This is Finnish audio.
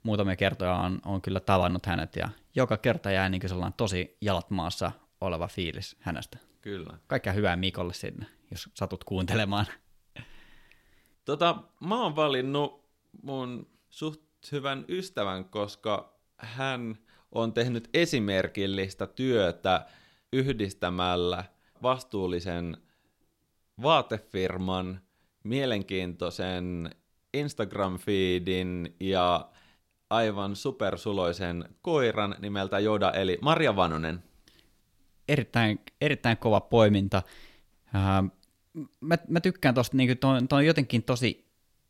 muutamia kertoja on, kyllä tavannut hänet, ja joka kerta jää niin tosi jalat maassa oleva fiilis hänestä. Kyllä. Kaikkea hyvää Mikolle sinne, jos satut kuuntelemaan. Tota, mä oon valinnut mun suht hyvän ystävän, koska hän on tehnyt esimerkillistä työtä yhdistämällä vastuullisen vaatefirman mielenkiintoisen Instagram-fiidin ja aivan supersuloisen koiran nimeltä Joda Eli. Marja Vanonen. Erittäin, erittäin kova poiminta. Uh, mä, mä tykkään tosta niinku jotenkin tosi